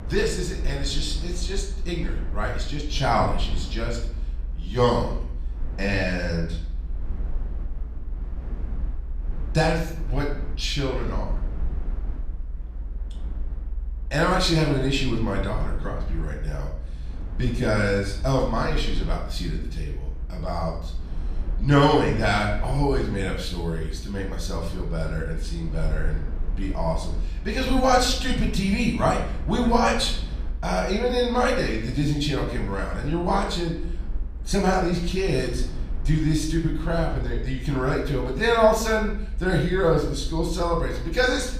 this is it and it's just it's just ignorant right it's just childish it's just young and that's what children are and i'm actually having an issue with my daughter crosby right now because of my issues about the seat at the table about knowing that i always made up stories to make myself feel better and seem better and be awesome because we watch stupid tv right we watch uh even in my day the disney channel came around and you're watching somehow these kids do this stupid crap and you can relate to them but then all of a sudden they're heroes and the school celebrates them because it's